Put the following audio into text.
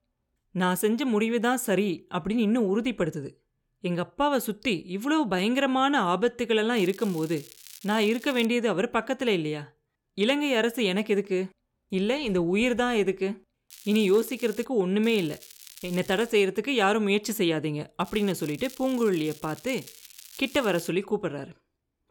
நான் செஞ்ச முடிவு தான் சரி அப்படின்னு இன்னும் உறுதிப்படுத்துது எங்கள் அப்பாவை சுற்றி இவ்வளோ பயங்கரமான ஆபத்துக்கள் எல்லாம் இருக்கும்போது நான் இருக்க வேண்டியது அவர் பக்கத்தில் இல்லையா இலங்கை அரசு எனக்கு எதுக்கு இல்லை இந்த உயிர் தான் எதுக்கு இனி யோசிக்கிறதுக்கு ஒன்றுமே இல்லை என்னை தடை செய்கிறதுக்கு யாரும் முயற்சி செய்யாதீங்க அப்படின்னு சொல்லிவிட்டு பூங்குழலியை பார்த்து கிட்ட வர சொல்லி கூப்பிட்றாரு